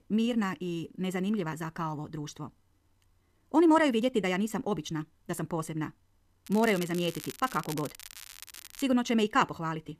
mirna i nezanimljiva za kao ovo društvo oni moraju vidjeti da ja nisam obična da sam posebna moraju me zamijetiti pa kako god sigurno će me i ka pohvaliti